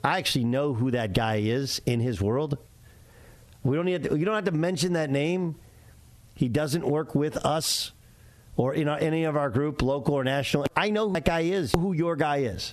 I actually know who that guy is in his world. We don't need to, you don't have to mention that name. He doesn't work with us or in our, any of our group, local or national. I know who that guy is, who your guy is.